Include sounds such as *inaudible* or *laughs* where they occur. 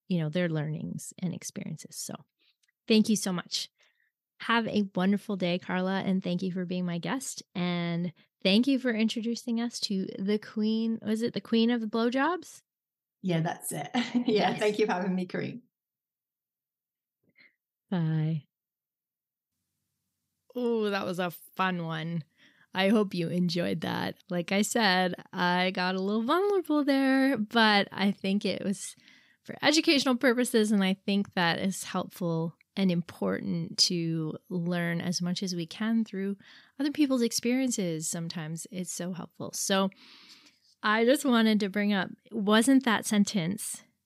you know their learnings and experiences. So, thank you so much. Have a wonderful day, Carla, and thank you for being my guest, and thank you for introducing us to the Queen. Was it the Queen of the Blowjobs? Yeah, that's it. *laughs* yeah, yes. thank you for having me, Queen. Bye. Oh, that was a fun one. I hope you enjoyed that. Like I said, I got a little vulnerable there, but I think it was for educational purposes. And I think that is helpful and important to learn as much as we can through other people's experiences. Sometimes it's so helpful. So I just wanted to bring up wasn't that sentence